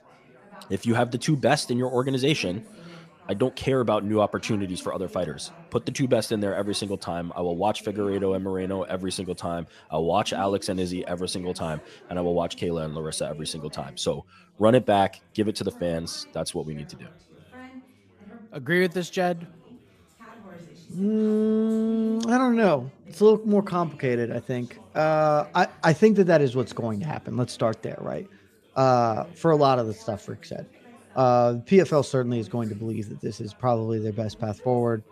If you have the two best in your organization, I don't care about new opportunities for other fighters. Put the two best in there every single time. I will watch Figueredo and Moreno every single time. I'll watch Alex and Izzy every single time. And I will watch Kayla and Larissa every single time. So run it back, give it to the fans. That's what we need to do. Agree with this, Jed? Mm, I don't know. It's a little more complicated, I think. Uh, I, I think that that is what's going to happen. Let's start there, right? Uh, for a lot of the stuff Rick said, uh, the PFL certainly is going to believe that this is probably their best path forward.